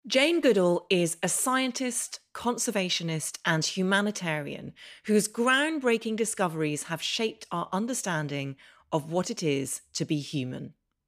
Jane Goodall is a scientist, conservationist, and humanitarian whose groundbreaking discoveries have shaped our understanding of what it is to be human.